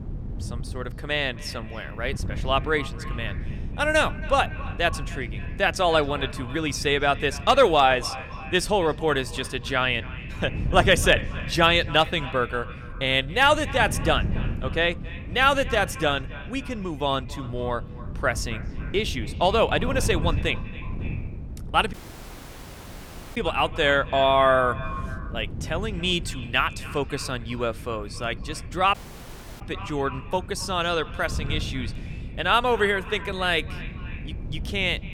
some sort of command somewhere, right? Special Operations Command. I don't know, but that's intriguing. That's all I wanted to really say about this. Otherwise. This whole report is just a giant like I said, giant nothing burger. And now that that's done, okay? Now that that's done, we can move on to more pressing issues. Although, I do want to say one thing. A lot of people out there are like telling me to not focus on UFOs. Like just drop it, Jordan, focus on other pressing issues. And I'm over here thinking like you you can't